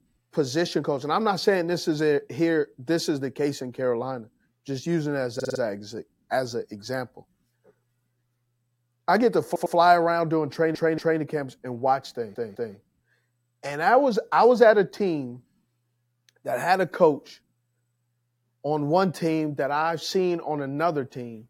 position coach and I'm not saying this is a, here this is the case in Carolina just using it as an as a example. I get to fly around doing training camps and watch things. And I was I was at a team that had a coach on one team that I've seen on another team.